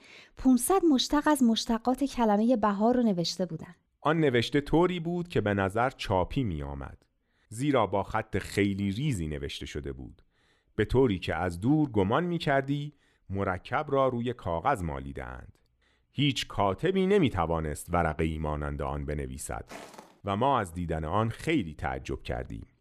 500 مشتق از مشتقات کلمه بهار رو نوشته بودن. آن نوشته طوری بود که به نظر چاپی می آمد. زیرا با خط خیلی ریزی نوشته شده بود. به طوری که از دور گمان می کردی مرکب را روی کاغذ مالیده اند. هیچ کاتبی نمی توانست ورقه ایمانند آن بنویسد و ما از دیدن آن خیلی تعجب کردیم.